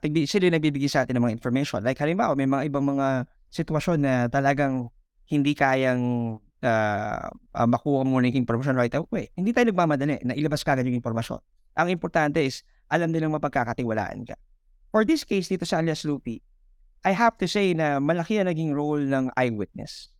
sila yung nabibigay sa atin ng mga information. Like halimbawa, may mga ibang mga sitwasyon na talagang hindi kayang Uh, uh, makuha mo na yung impormasyon right away. Hindi tayo nagmamadali na ilabas ka yung impormasyon. Ang importante is, alam nilang mapagkakatiwalaan ka. For this case, dito sa Alias Lupi, I have to say na malaki na naging role ng eyewitness.